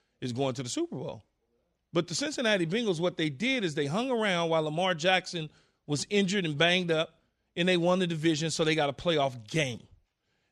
is going to the Super Bowl. But the Cincinnati Bengals, what they did is they hung around while Lamar Jackson was injured and banged up, and they won the division, so they got a playoff game.